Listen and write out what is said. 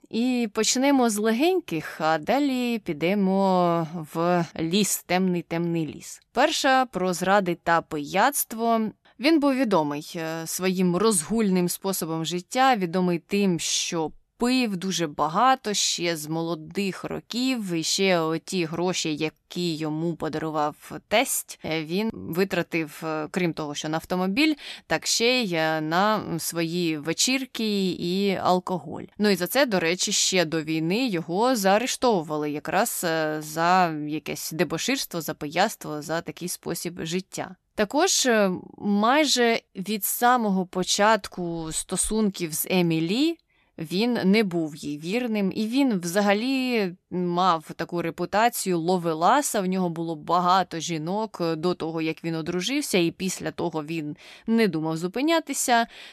і почнемо з легеньких, а далі підемо в ліс темний темний ліс. Перша про зради та пияцтво. Він був відомий своїм розгульним способом життя, відомий тим, що пив дуже багато ще з молодих років. І Ще ті гроші, які йому подарував тесть. Він витратив, крім того, що на автомобіль, так ще й на свої вечірки і алкоголь. Ну і за це до речі, ще до війни його заарештовували, якраз за якесь дебоширство, за пияство за такий спосіб життя. Також майже від самого початку стосунків з Емілі. Він не був їй вірним, і він взагалі мав таку репутацію ловеласа. В нього було багато жінок до того, як він одружився, і після того він не думав зупинятися.